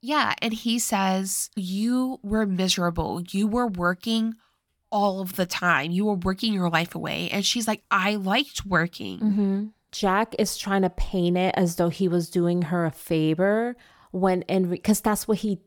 Yeah, and he says you were miserable. You were working all of the time. You were working your life away. And she's like, I liked working. Mm-hmm. Jack is trying to paint it as though he was doing her a favor when, and because re- that's what he